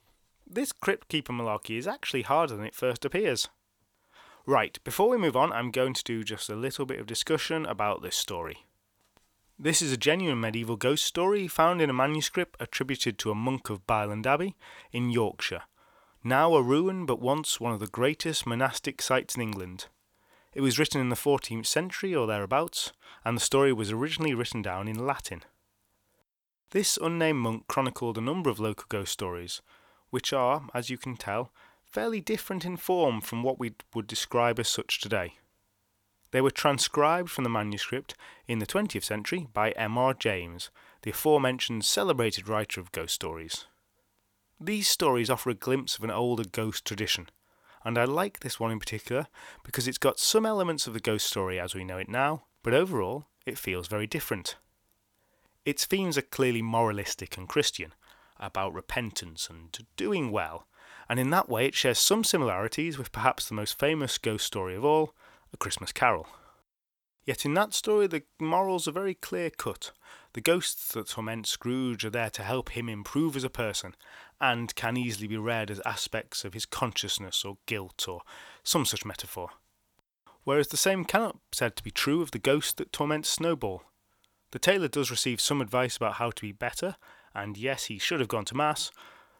This crypt keeper malarkey is actually harder than it first appears. Right, before we move on, I'm going to do just a little bit of discussion about this story. This is a genuine medieval ghost story found in a manuscript attributed to a monk of Byland Abbey in Yorkshire, now a ruin but once one of the greatest monastic sites in England. It was written in the 14th century or thereabouts, and the story was originally written down in Latin. This unnamed monk chronicled a number of local ghost stories which are, as you can tell, fairly different in form from what we would describe as such today. They were transcribed from the manuscript in the 20th century, by M. R. James, the aforementioned celebrated writer of ghost stories. These stories offer a glimpse of an older ghost tradition, and I like this one in particular because it's got some elements of the ghost story as we know it now, but overall it feels very different. Its themes are clearly moralistic and Christian, about repentance and doing well, and in that way it shares some similarities with perhaps the most famous ghost story of all, A Christmas Carol. Yet in that story the morals are very clear cut. The ghosts that torment Scrooge are there to help him improve as a person, and can easily be read as aspects of his consciousness or guilt or some such metaphor. Whereas the same cannot be said to be true of the ghost that torments Snowball. The tailor does receive some advice about how to be better, and yes, he should have gone to mass.